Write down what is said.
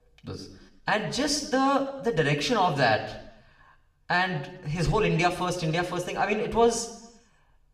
this and just the the direction of that, and his whole India first, India first thing. I mean, it was,